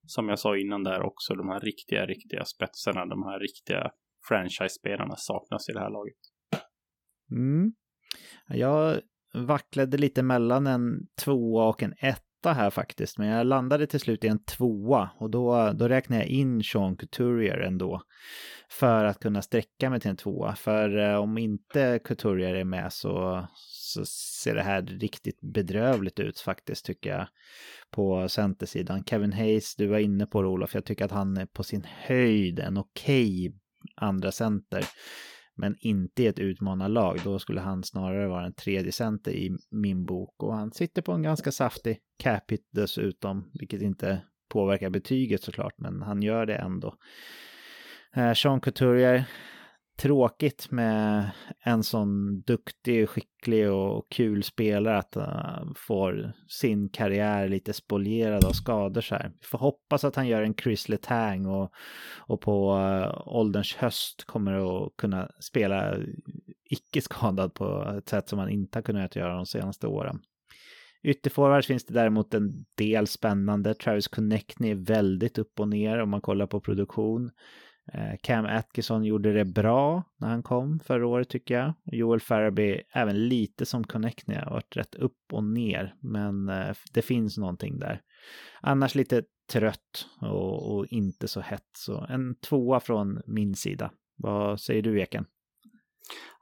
som jag sa innan där också, de här riktiga, riktiga spetsarna, de här riktiga franchise spelarna saknas i det här laget. Mm. Ja vacklade lite mellan en 2 och en etta här faktiskt. Men jag landade till slut i en tvåa och då, då räknar jag in Sean Couturier ändå. För att kunna sträcka mig till en tvåa För om inte Couturier är med så, så ser det här riktigt bedrövligt ut faktiskt tycker jag. På centersidan. Kevin Hayes, du var inne på det Olof. Jag tycker att han är på sin höjd en okej okay andra center men inte i ett utmanarlag, då skulle han snarare vara en tredjecenter i min bok och han sitter på en ganska saftig capit dessutom, vilket inte påverkar betyget såklart, men han gör det ändå. Sean Couturier tråkigt med en sån duktig, skicklig och kul spelare att äh, få sin karriär lite spolierad av skador så här. Vi får hoppas att han gör en Chris Letang och, och på ålderns äh, höst kommer att kunna spela icke skadad på ett sätt som man inte har kunnat göra de senaste åren. Ytterforwards finns det däremot en del spännande. Travis Connect ni är väldigt upp och ner om man kollar på produktion. Cam Atkinson gjorde det bra när han kom förra året tycker jag. Joel Farabee, även lite som Connect, har varit rätt upp och ner. Men det finns någonting där. Annars lite trött och, och inte så hett. Så en tvåa från min sida. Vad säger du Eken?